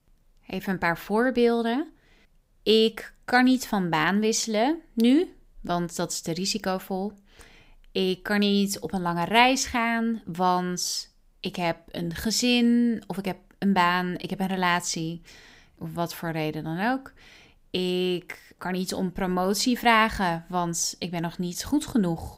Even een paar voorbeelden. Ik kan niet van baan wisselen nu. Want dat is te risicovol. Ik kan niet op een lange reis gaan, want ik heb een gezin. Of ik heb een baan, ik heb een relatie. Of wat voor reden dan ook. Ik kan niet om promotie vragen, want ik ben nog niet goed genoeg.